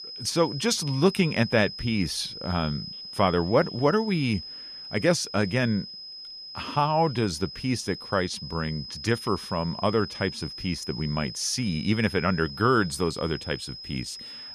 so just looking at that piece, um, father, what, what are we? I guess, again, how does the peace that Christ brings differ from other types of peace that we might see, even if it undergirds those other types of peace?